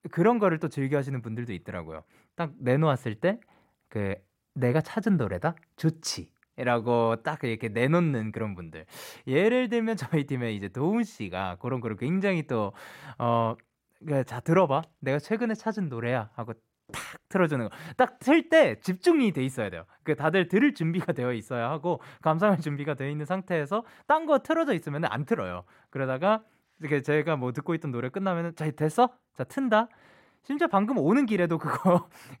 그런 거를 또 즐겨하시는 분들도 있더라고요. 딱 내놓았을 때, 그 내가 찾은 노래다 좋지!라고 딱 이렇게 내놓는 그런 분들. 예를 들면 저희 팀에 이제 도훈 씨가 그런 걸 굉장히 또어자 들어봐, 내가 최근에 찾은 노래야 하고. 딱 틀어주는 거. 딱틀때 집중이 돼 있어야 돼요. 그 다들 들을 준비가 되어 있어야 하고, 감상할 준비가 되어 있는 상태에서, 딴거 틀어져 있으면 안 틀어요. 그러다가, 이렇게 제가 뭐 듣고 있던 노래 끝나면, 자, 됐어? 자, 튼다? 심지어 방금 오는 길에도 그거